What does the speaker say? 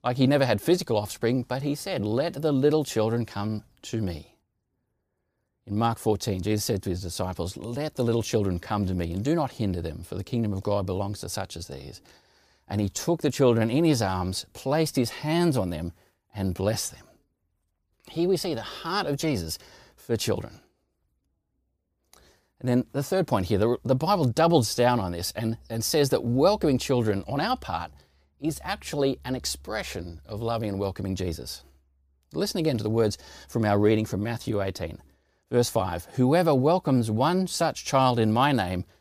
like he never had physical offspring, but he said, "Let the little children come to me." In Mark fourteen, Jesus said to his disciples, "Let the little children come to me, and do not hinder them, for the kingdom of God belongs to such as these." And he took the children in his arms, placed his hands on them, and blessed them. Here we see the heart of Jesus for children. And then the third point here the, the Bible doubles down on this and, and says that welcoming children on our part is actually an expression of loving and welcoming Jesus. Listen again to the words from our reading from Matthew 18, verse 5 Whoever welcomes one such child in my name